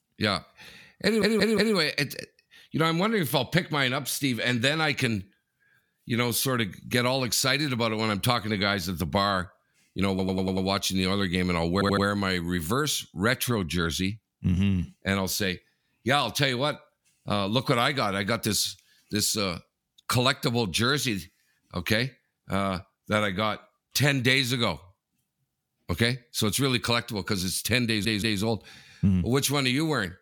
Yeah. Anyway, it, you know, I'm wondering if I'll pick mine up, Steve, and then I can, you know, sort of get all excited about it when I'm talking to guys at the bar, you know, watching the other game, and I'll wear my reverse retro jersey, mm-hmm. and I'll say, "Yeah, I'll tell you what. Uh, look what I got. I got this this uh collectible jersey. Okay, uh, that I got." 10 days ago okay so it's really collectible because it's 10 days old mm-hmm. well, which one are you wearing